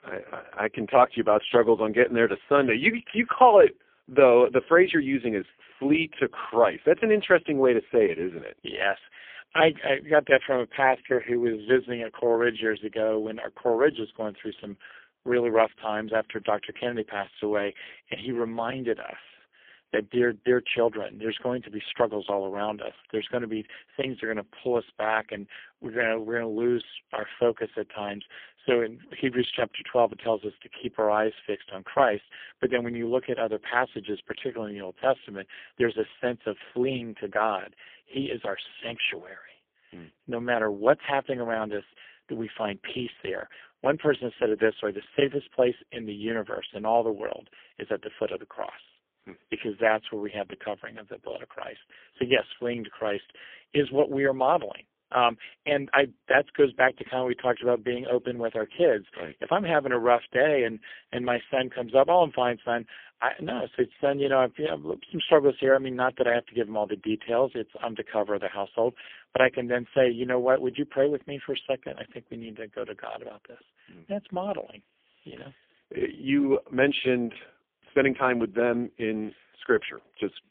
I, I can talk to you about struggles on getting there to Sunday. You you call it Though the phrase you're using is flee to Christ. That's an interesting way to say it, isn't it? Yes. I, I got that from a pastor who was visiting at Coral Ridge years ago when Coral Ridge was going through some really rough times after Dr. Kennedy passed away, and he reminded us. That dear dear children, there's going to be struggles all around us. There's going to be things that are going to pull us back, and we're going to we're going to lose our focus at times. So in Hebrews chapter 12, it tells us to keep our eyes fixed on Christ. But then when you look at other passages, particularly in the Old Testament, there's a sense of fleeing to God. He is our sanctuary. Hmm. No matter what's happening around us, that we find peace there. One person said it this way: the safest place in the universe and all the world is at the foot of the cross. Because that's where we have the covering of the blood of Christ. So yes, fleeing to Christ is what we are modeling, um, and I that goes back to kind of what we talked about being open with our kids. Right. If I'm having a rough day, and, and my son comes up, oh, I'm fine, son. I no, say so son, you know, I've, yeah, I have some struggles here. I mean, not that I have to give him all the details. It's I'm um, to cover the household, but I can then say, you know what? Would you pray with me for a second? I think we need to go to God about this. Mm. That's modeling, you know. You mentioned. Spending time with them in Scripture, just